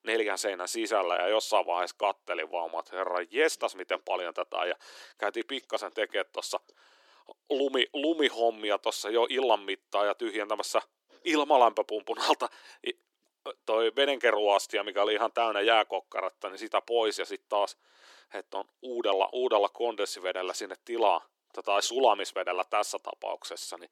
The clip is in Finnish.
neljän seinän sisällä ja jossain vaiheessa kattelin vaan, olin, että herra, jestas miten paljon tätä ja käytiin pikkasen tekemään tuossa lumi, lumihommia tuossa jo illan mittaan ja tyhjentämässä ilmalämpöpumpun alta toi vedenkeruastia, mikä oli ihan täynnä jääkokkaratta, niin sitä pois ja sitten taas että on uudella, uudella kondenssivedellä sinne tilaa, tai sulamisvedellä tässä tapauksessa,